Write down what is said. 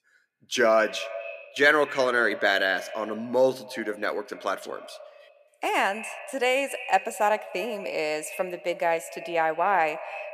judge, general culinary badass on a multitude of networks and platforms. And today's episodic theme is From the Big Guys to DIY.